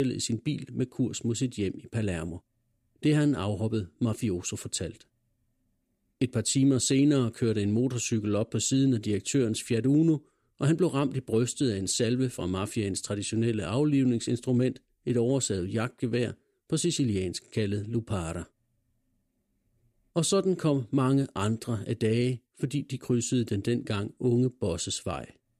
i sin bil med kurs mod sit hjem i Palermo. Det har en afhoppet mafioso fortalt. Et par timer senere kørte en motorcykel op på siden af direktørens Fiat Uno, og han blev ramt i brystet af en salve fra mafiens traditionelle aflivningsinstrument, et oversat jagtgevær på siciliansk kaldet Lupara. Og sådan kom mange andre af dage, fordi de krydsede den dengang unge bosses vej.